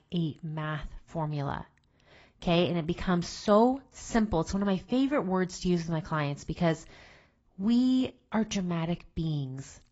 a math formula okay and it becomes so simple it's one of my favorite words to use with my clients because we are dramatic beings